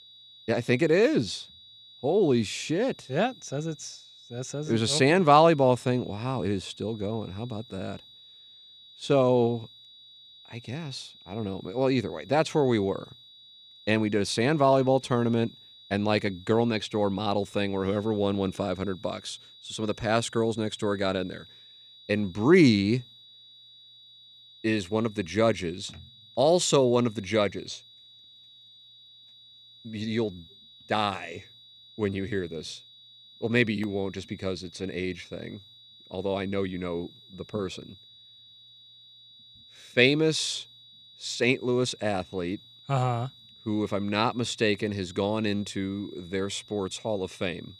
Yeah, I think it is. Holy shit. Yeah, it says it's that it says it's there's open. a sand volleyball thing. Wow, it is still going. How about that? So I guess. I don't know. Well, either way, that's where we were. And we did a sand volleyball tournament and like a girl next door model thing where whoever won won 500 bucks so some of the past girls next door got in there and bree is one of the judges also one of the judges you'll die when you hear this well maybe you won't just because it's an age thing although i know you know the person famous st louis athlete. uh-huh. Who if I'm not mistaken has gone into their sports hall of fame